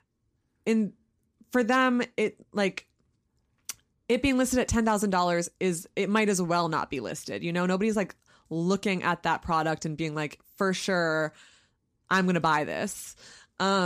in for them it like it being listed at $10,000 is it might as well not be listed you know nobody's like looking at that product and being like for sure I'm going to buy this